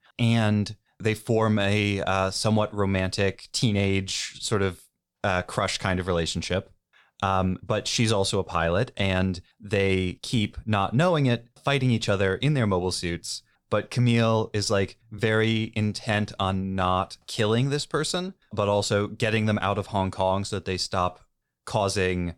and they form a uh, somewhat romantic teenage sort of uh, crush kind of relationship um, but she's also a pilot and they keep not knowing it fighting each other in their mobile suits but camille is like very intent on not killing this person but also getting them out of hong kong so that they stop causing